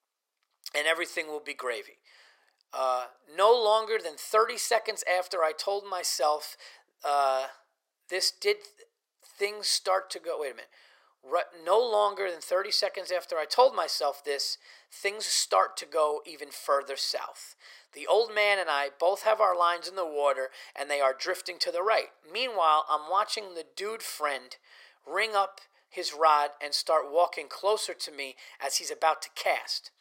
and everything will be gravy. Uh, no longer than 30 seconds after I told myself uh, this, did th- things start to go. Wait a minute. R- no longer than 30 seconds after I told myself this, things start to go even further south. The old man and I both have our lines in the water, and they are drifting to the right. Meanwhile, I'm watching the dude friend ring up. His rod and start walking closer to me as he's about to cast.